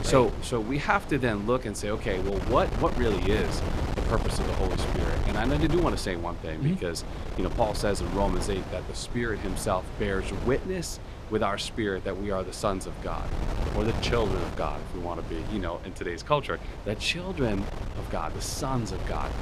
Right. So, so we have to then look and say, okay, well, what what really is the purpose of the Holy Spirit? And I do want to say one thing mm-hmm. because, you know, Paul says in Romans eight that the Spirit himself bears witness with our spirit that we are the sons of God, or the children of God, if we want to be, you know, in today's culture, the children of God, the sons of God.